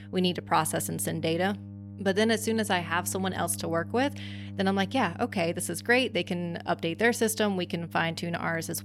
we need to process and send data. But then, as soon as I have someone else to work with, then I'm like, yeah, okay, this is great. They can update their system, we can fine tune ours as